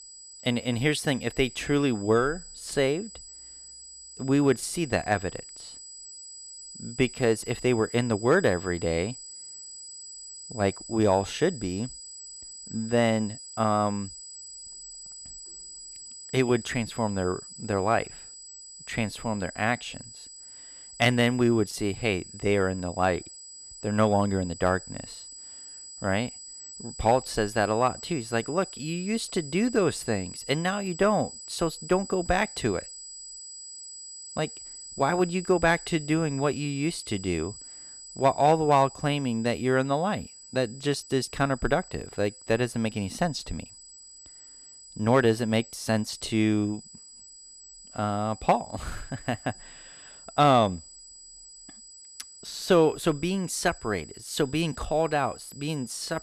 And and here's the thing, if they truly were saved, we would see the evidence. Because if they were in the word every day, like we all should be, then um, it would transform their, their life, transform their actions. And then we would see, hey, they are in the light. They're no longer in the darkness, right? Paul says that a lot too. He's like, look, you used to do those things and now you don't. So don't go back to it. Like, why would you go back to doing what you used to do while all the while claiming that you're in the light? That just is counterproductive. Like, that doesn't make any sense to me. Nor does it make sense to uh, Paul. um,. So, so, being separated, so being called out, being